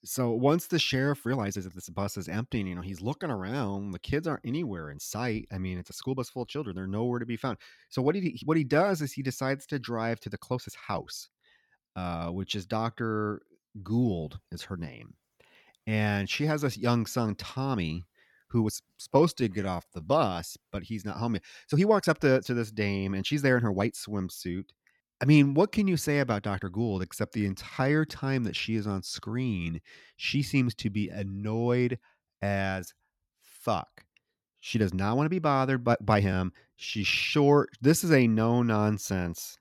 so once the sheriff realizes that this bus is empty and you know he's looking around the kids aren't anywhere in sight i mean it's a school bus full of children they're nowhere to be found so what he, what he does is he decides to drive to the closest house uh, which is dr gould is her name and she has this young son, Tommy, who was supposed to get off the bus, but he's not home yet. So he walks up to, to this dame and she's there in her white swimsuit. I mean, what can you say about Dr. Gould except the entire time that she is on screen, she seems to be annoyed as fuck. She does not want to be bothered by, by him. She's short. This is a no nonsense